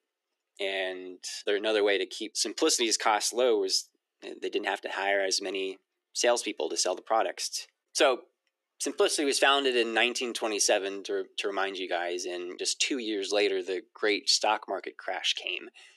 And another way to keep Simplicity's costs low was they didn't have to hire as many salespeople to sell the products. So simplicity was founded in 1927 to, to remind you guys and just two years later the great stock market crash came